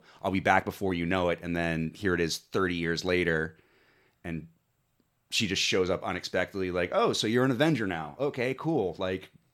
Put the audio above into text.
i'll be back before you know it and then here it is 30 years later and she just shows up unexpectedly like oh so you're an avenger now okay cool like